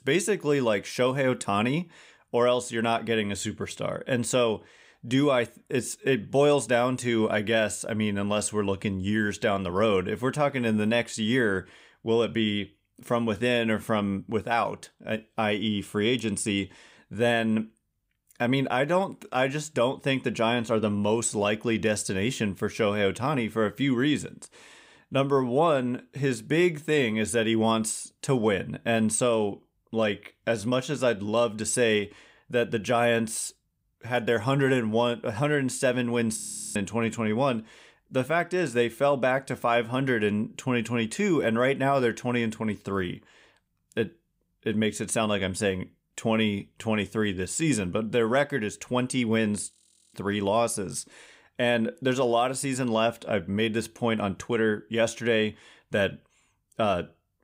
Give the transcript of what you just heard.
basically like Shohei Ohtani or else you're not getting a superstar. And so do I. It's it boils down to I guess I mean unless we're looking years down the road. If we're talking in the next year, will it be from within or from without? I- i.e. free agency. Then, I mean, I don't, I just don't think the Giants are the most likely destination for Shohei Otani for a few reasons. Number one, his big thing is that he wants to win. And so, like, as much as I'd love to say that the Giants had their 101 107 win season in 2021, the fact is they fell back to 500 in 2022. And right now they're 20 and 23. It It makes it sound like I'm saying. 2023, 20, this season, but their record is 20 wins, 23 losses. And there's a lot of season left. I've made this point on Twitter yesterday that, uh,